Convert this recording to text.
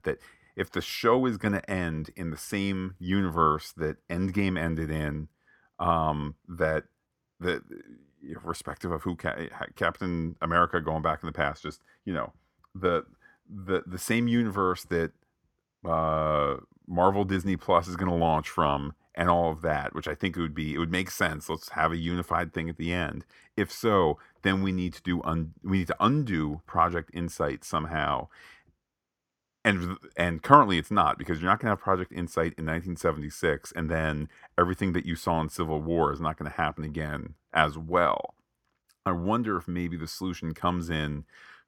that if the show is going to end in the same universe that Endgame ended in, um, that the you know, respective of who ca- Captain America going back in the past, just you know the the the same universe that uh, Marvel Disney Plus is going to launch from, and all of that, which I think it would be it would make sense. Let's have a unified thing at the end. If so, then we need to do un- we need to undo Project Insight somehow and and currently it's not because you're not going to have project insight in 1976 and then everything that you saw in civil war is not going to happen again as well i wonder if maybe the solution comes in